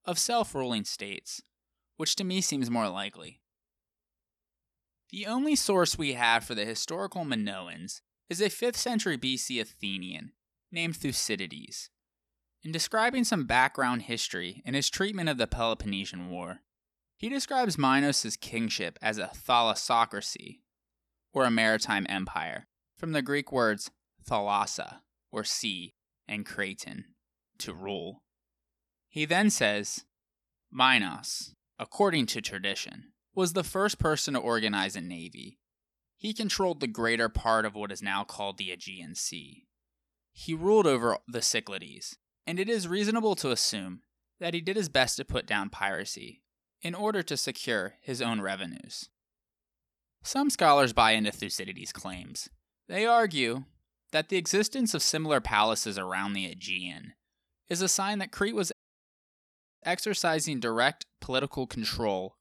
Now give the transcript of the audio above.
of self-ruling states which to me seems more likely the only source we have for the historical minoans is a 5th century bc athenian named thucydides in describing some background history in his treatment of the peloponnesian war he describes minos's kingship as a thalassocracy or a maritime empire from the greek words thalassa or sea and kraton to rule he then says, Minos, according to tradition, was the first person to organize a navy. He controlled the greater part of what is now called the Aegean Sea. He ruled over the Cyclades, and it is reasonable to assume that he did his best to put down piracy in order to secure his own revenues. Some scholars buy into Thucydides' claims. They argue that the existence of similar palaces around the Aegean. Is a sign that Crete was exercising direct political control